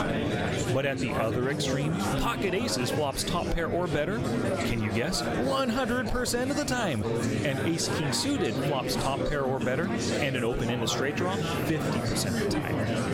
But at the other extreme, pocket aces flops top pair or better? Can you guess? 100% of the time! And ace king suited flops top pair or better, and an open end straight draw? 50% of the time